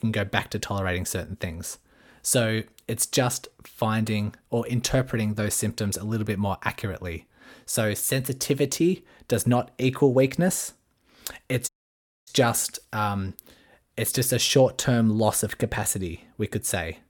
go back to tolerating certain things so it's just finding or interpreting those symptoms a little bit more accurately so sensitivity does not equal weakness it's just um, it's just a short term loss of capacity, we could say.